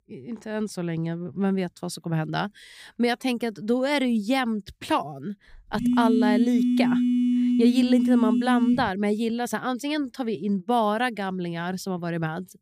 inte än så länge, vem vet vad som kommer att hända. Men jag tänker att då är det jämnt plan, att alla är lika. Jag gillar inte när man blandar, men jag gillar så här, antingen tar vi in bara gamlingar som har varit med,